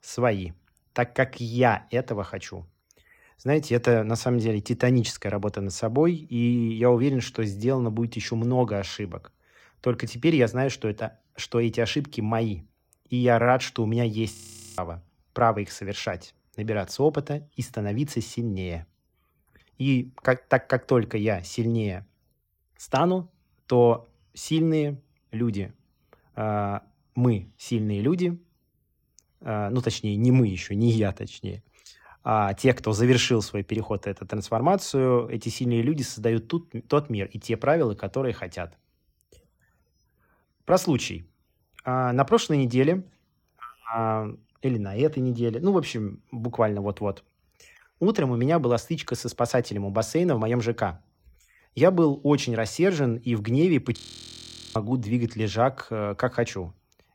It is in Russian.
свои, так как я этого хочу. Знаете, это на самом деле титаническая работа над собой, и я уверен, что сделано будет еще много ошибок, только теперь я знаю, что, это, что эти ошибки мои, и я рад, что у меня есть право: право их совершать, набираться опыта и становиться сильнее. И как, так как только я сильнее стану, то сильные люди, мы сильные люди, ну точнее, не мы еще, не я, точнее, а те, кто завершил свой переход, эту трансформацию, эти сильные люди создают тут, тот мир и те правила, которые хотят. Про случай. На прошлой неделе, или на этой неделе, ну, в общем, буквально вот-вот утром у меня была стычка со спасателем у бассейна в моем ЖК. Я был очень рассержен, и в гневе, почему могу двигать лежак как хочу.